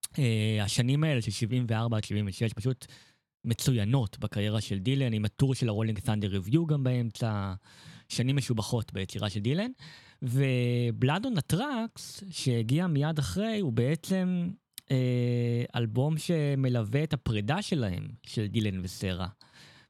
אה, השנים האלה של 74' 76' פשוט מצוינות בקריירה של דילן עם הטור של הרולינג סאנדר ריוויו גם באמצע שנים משובחות ביצירה של דילן. ובלאדון הטראקס שהגיע מיד אחרי הוא בעצם אה, אלבום שמלווה את הפרידה שלהם של דילן וסרה.